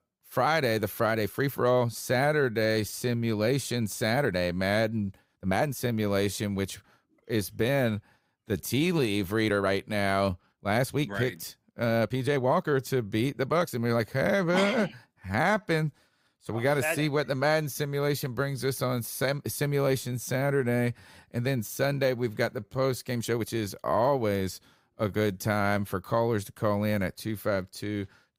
Friday, the Friday Free for All. Saturday, Simulation. Saturday, Madden. The Madden simulation, which has been the tea leave reader right now, last week right. picked uh PJ Walker to beat the Bucks, and we we're like, Hey, bro, hey. happened? So, we well, got to see is. what the Madden simulation brings us on sem- simulation Saturday, and then Sunday, we've got the post game show, which is always a good time for callers to call in at 252